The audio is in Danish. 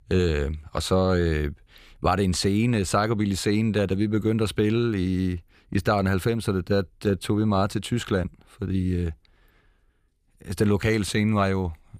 og så... Øh, var det en scene, sækkerbillig scene, da vi begyndte at spille i, i starten af 90'erne, der, der, der tog vi meget til Tyskland. Fordi øh, den lokale scene var jo,